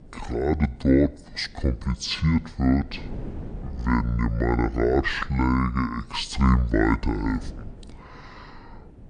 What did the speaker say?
gerade dort, wo es kompliziert wird, werden dir meine Ratschläge extrem weiterhelfen.